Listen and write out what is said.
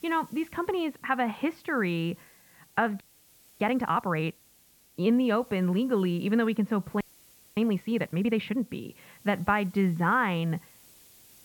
you know, these companies have a history of getting to operate in the open legally even though we can so plainly see that maybe they shouldn't be. That by design